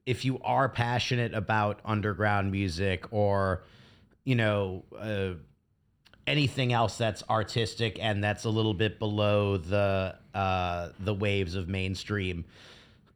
if you are passionate about underground music or you know uh, anything else that's artistic and that's a little bit below the uh, the waves of mainstream,